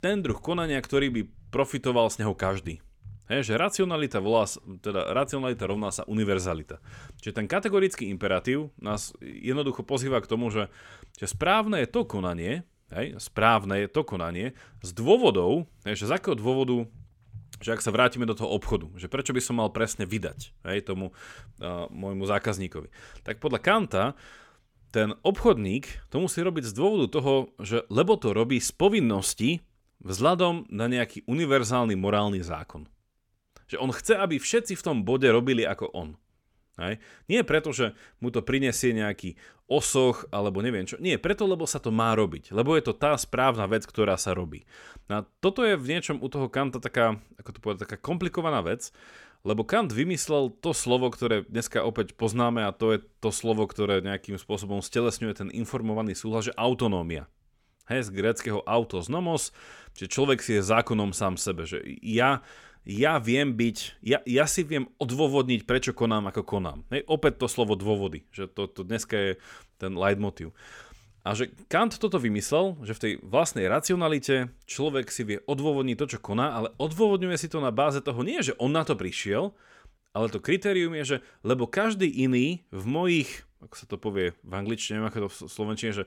ten druh konania, ktorý by profitoval z neho každý. He, že racionalita, volá, teda racionalita rovná sa univerzalita. Čiže ten kategorický imperatív nás jednoducho pozýva k tomu, že, že správne je to konanie. Hej, správne je to konanie, z dôvodov, že z akého dôvodu, že ak sa vrátime do toho obchodu, že prečo by som mal presne vydať aj tomu a, môjmu zákazníkovi. tak podľa kanta ten obchodník to musí robiť z dôvodu toho, že lebo to robí z povinnosti vzhľadom na nejaký univerzálny morálny zákon. Že on chce, aby všetci v tom bode robili ako on. Hej. Nie preto, že mu to prinesie nejaký osoch alebo neviem čo. Nie, preto, lebo sa to má robiť. Lebo je to tá správna vec, ktorá sa robí. No a toto je v niečom u toho Kanta taká, ako povedať, taká komplikovaná vec, lebo Kant vymyslel to slovo, ktoré dneska opäť poznáme a to je to slovo, ktoré nejakým spôsobom stelesňuje ten informovaný súhlas, že autonómia. Hej, z greckého autos nomos, čiže človek si je zákonom sám sebe, že ja ja viem byť, ja, ja si viem odôvodniť, prečo konám, ako konám. Nej, opäť to slovo dôvody, že to, to dneska je ten leitmotiv. A že Kant toto vymyslel, že v tej vlastnej racionalite človek si vie odôvodniť to, čo koná, ale odôvodňuje si to na báze toho, nie že on na to prišiel, ale to kritérium je, že lebo každý iný v mojich, ako sa to povie v angličtine, neviem ako to v slovenčine, že